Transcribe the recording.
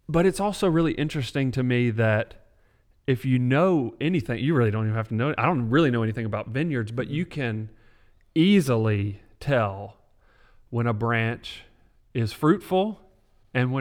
but it's also really interesting to me that if you know anything, you really don't even have to know I don't really know anything about vineyards, but mm-hmm. you can easily tell when a branch is fruitful and